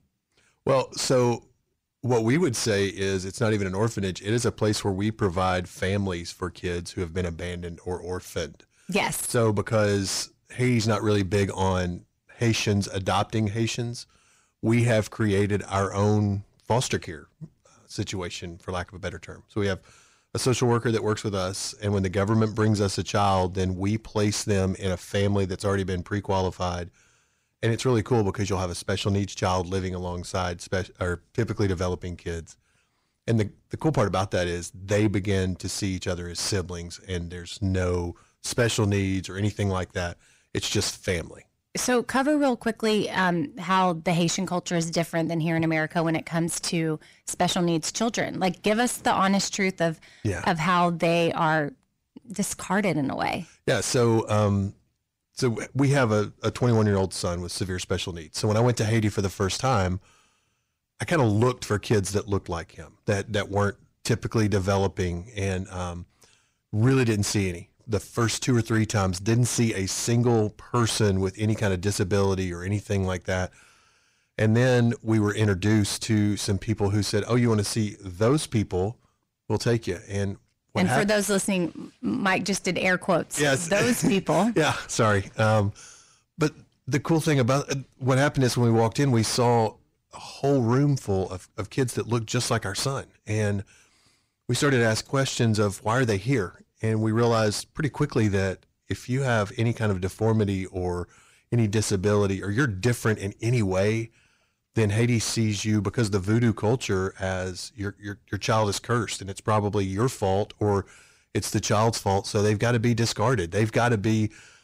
well so what we would say is it's not even an orphanage it is a place where we provide families for kids who have been abandoned or orphaned yes so because haiti's not really big on haitians adopting haitians we have created our own foster care situation for lack of a better term so we have a social worker that works with us and when the government brings us a child then we place them in a family that's already been pre-qualified and it's really cool because you'll have a special needs child living alongside spe- or typically developing kids. And the, the cool part about that is they begin to see each other as siblings and there's no special needs or anything like that. It's just family. So cover real quickly um, how the Haitian culture is different than here in America when it comes to special needs children. Like give us the honest truth of yeah. of how they are discarded in a way. Yeah so um, so we have a 21 year old son with severe special needs. So when I went to Haiti for the first time, I kind of looked for kids that looked like him that that weren't typically developing and um, really didn't see any. The first two or three times didn't see a single person with any kind of disability or anything like that. and then we were introduced to some people who said, "Oh, you want to see those people. We'll take you and what and happen- for those listening, Mike just did air quotes, Yes, those people. yeah, sorry. Um, but the cool thing about what happened is when we walked in, we saw a whole room full of, of kids that looked just like our son, and we started to ask questions of why are they here? And we realized pretty quickly that if you have any kind of deformity or any disability or you're different in any way, then Haiti sees you because the voodoo culture as your your your child is cursed, and it's probably your fault or it's the child's fault. So they've got to be discarded. They've got to be